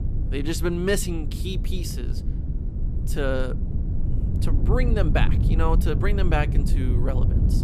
they've just been missing key pieces to to bring them back you know to bring them back into relevance